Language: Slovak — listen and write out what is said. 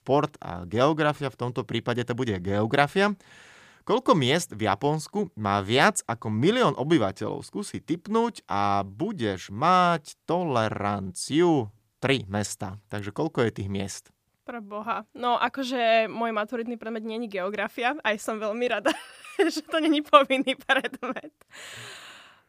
a geografia. V tomto prípade to bude geografia. Koľko miest v Japonsku má viac ako milión obyvateľov? Skúsi typnúť a budeš mať toleranciu tri mesta. Takže koľko je tých miest? Pre boha, No, akože môj maturitný predmet není geografia, aj som veľmi rada, že to není povinný predmet.